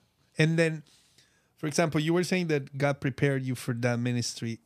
and then for example you were saying that god prepared you for that ministry